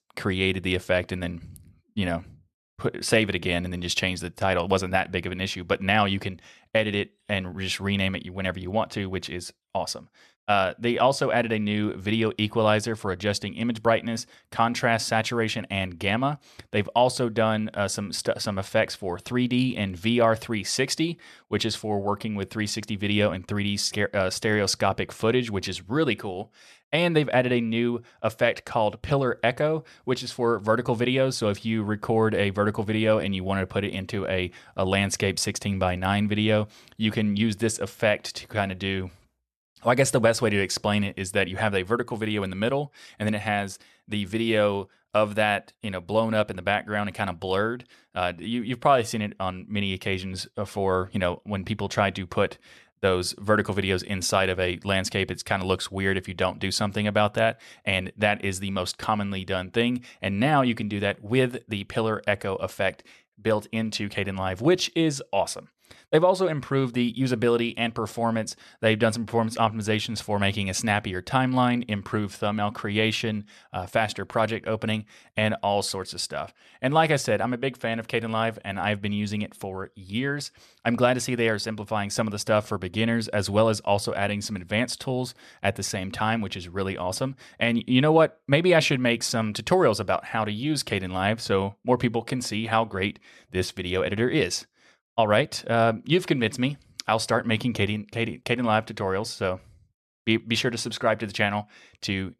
created the effect and then you know put, save it again and then just change the title it wasn't that big of an issue but now you can edit it and just rename it whenever you want to which is awesome uh, they also added a new video equalizer for adjusting image brightness contrast saturation and gamma they've also done uh, some st- some effects for 3d and VR 360 which is for working with 360 video and 3d scare- uh, stereoscopic footage which is really cool and they've added a new effect called pillar echo which is for vertical videos so if you record a vertical video and you want to put it into a, a landscape 16 by 9 video you can use this effect to kind of do... Well, I guess the best way to explain it is that you have a vertical video in the middle, and then it has the video of that, you know, blown up in the background and kind of blurred. Uh, you, you've probably seen it on many occasions before. You know, when people try to put those vertical videos inside of a landscape, it kind of looks weird if you don't do something about that. And that is the most commonly done thing. And now you can do that with the pillar echo effect built into Caden Live, which is awesome. They've also improved the usability and performance. They've done some performance optimizations for making a snappier timeline, improved thumbnail creation, uh, faster project opening, and all sorts of stuff. And like I said, I'm a big fan of Kdenlive and I've been using it for years. I'm glad to see they are simplifying some of the stuff for beginners as well as also adding some advanced tools at the same time, which is really awesome. And you know what? Maybe I should make some tutorials about how to use Kdenlive so more people can see how great this video editor is. All right, uh, you've convinced me. I'll start making Kaden, Kaden, Kaden Live tutorials. So be, be sure to subscribe to the channel to